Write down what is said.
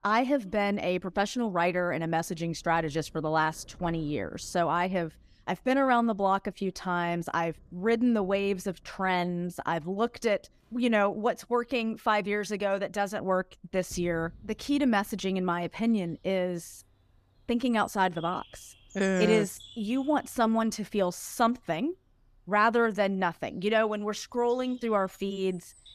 I have been a professional writer and a messaging strategist for the last 20 years. So, I have I've been around the block a few times. I've ridden the waves of trends. I've looked at, you know, what's working 5 years ago that doesn't work this year. The key to messaging in my opinion is thinking outside the box. It is, you want someone to feel something rather than nothing. You know, when we're scrolling through our feeds